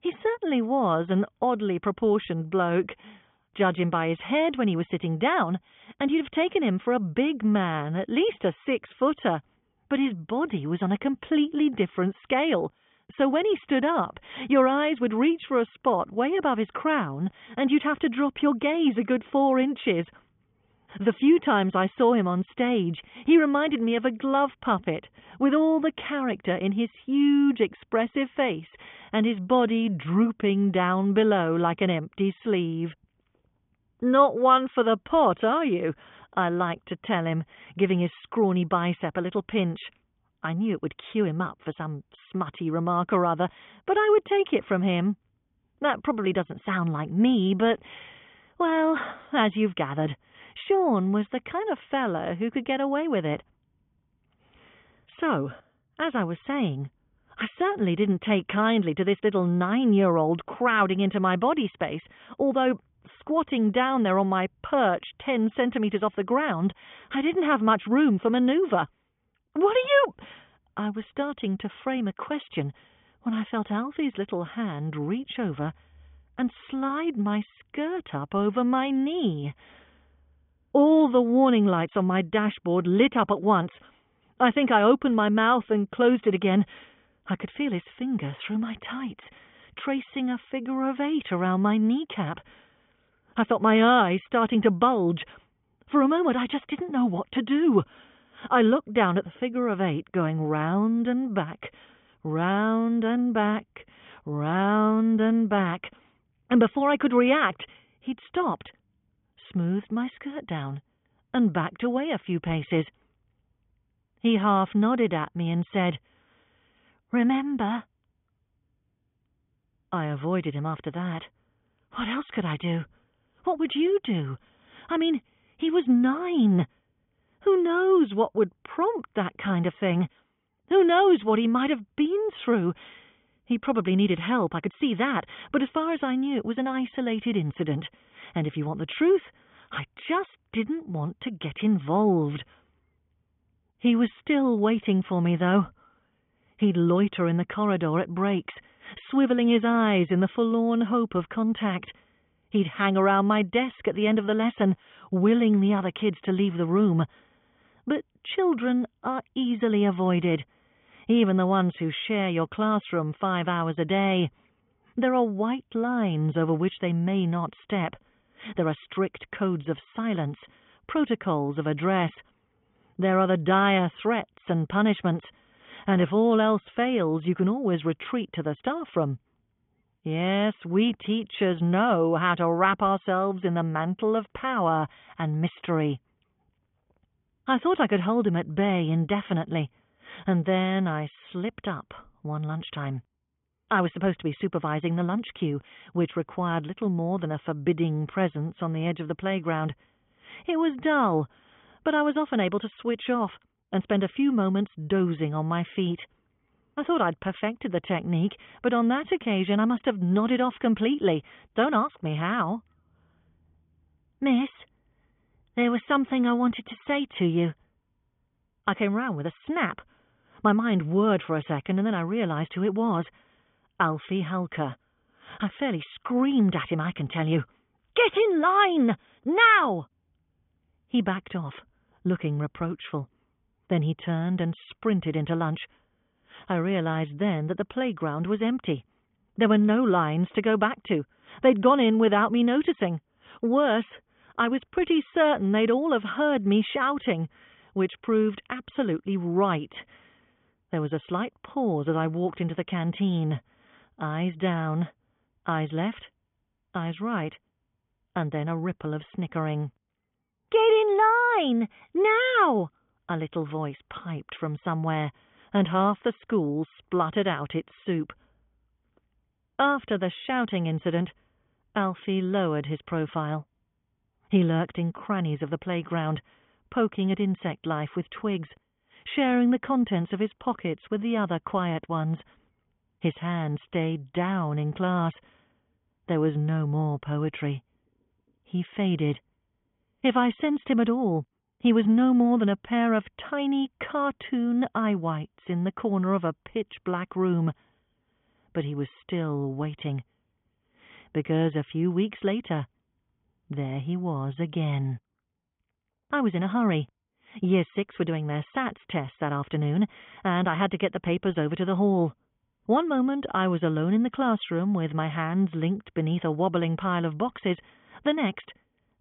He certainly was an oddly proportioned bloke. Judge him by his head when he was sitting down, and you'd have taken him for a big man, at least a six footer. But his body was on a completely different scale. So, when he stood up, your eyes would reach for a spot way above his crown, and you'd have to drop your gaze a good four inches. The few times I saw him on stage, he reminded me of a glove puppet, with all the character in his huge, expressive face, and his body drooping down below like an empty sleeve. Not one for the pot, are you? I liked to tell him, giving his scrawny bicep a little pinch. I knew it would cue him up for some smutty remark or other, but I would take it from him. That probably doesn't sound like me, but, well, as you've gathered, Sean was the kind of fella who could get away with it. So, as I was saying, I certainly didn't take kindly to this little nine year old crowding into my body space, although, squatting down there on my perch ten centimetres off the ground, I didn't have much room for manoeuvre. What are you? I was starting to frame a question when I felt Alfie's little hand reach over and slide my skirt up over my knee. All the warning lights on my dashboard lit up at once. I think I opened my mouth and closed it again. I could feel his finger through my tights, tracing a figure of eight around my kneecap. I felt my eyes starting to bulge. For a moment, I just didn't know what to do. I looked down at the figure of eight going round and back, round and back, round and back, and before I could react, he'd stopped, smoothed my skirt down, and backed away a few paces. He half nodded at me and said, Remember. I avoided him after that. What else could I do? What would you do? I mean, he was nine. Who knows what would prompt that kind of thing? Who knows what he might have been through? He probably needed help, I could see that, but as far as I knew, it was an isolated incident. And if you want the truth, I just didn't want to get involved. He was still waiting for me, though. He'd loiter in the corridor at breaks, swiveling his eyes in the forlorn hope of contact. He'd hang around my desk at the end of the lesson, willing the other kids to leave the room. But children are easily avoided, even the ones who share your classroom five hours a day. There are white lines over which they may not step. There are strict codes of silence, protocols of address. There are the dire threats and punishments. And if all else fails, you can always retreat to the staff room. Yes, we teachers know how to wrap ourselves in the mantle of power and mystery. I thought I could hold him at bay indefinitely, and then I slipped up one lunchtime. I was supposed to be supervising the lunch queue, which required little more than a forbidding presence on the edge of the playground. It was dull, but I was often able to switch off and spend a few moments dozing on my feet. I thought I'd perfected the technique, but on that occasion I must have nodded off completely. Don't ask me how. Miss? There was something I wanted to say to you. I came round with a snap. My mind whirred for a second, and then I realised who it was Alfie Halker. I fairly screamed at him, I can tell you. Get in line! Now! He backed off, looking reproachful. Then he turned and sprinted into lunch. I realised then that the playground was empty. There were no lines to go back to. They'd gone in without me noticing. Worse, I was pretty certain they'd all have heard me shouting, which proved absolutely right. There was a slight pause as I walked into the canteen eyes down, eyes left, eyes right, and then a ripple of snickering. Get in line! Now! A little voice piped from somewhere, and half the school spluttered out its soup. After the shouting incident, Alfie lowered his profile. He lurked in crannies of the playground, poking at insect life with twigs, sharing the contents of his pockets with the other quiet ones. His hand stayed down in class. There was no more poetry. He faded. If I sensed him at all, he was no more than a pair of tiny cartoon eye whites in the corner of a pitch black room. But he was still waiting. Because a few weeks later, there he was again. I was in a hurry. Year six were doing their SATS tests that afternoon, and I had to get the papers over to the hall. One moment I was alone in the classroom with my hands linked beneath a wobbling pile of boxes. The next,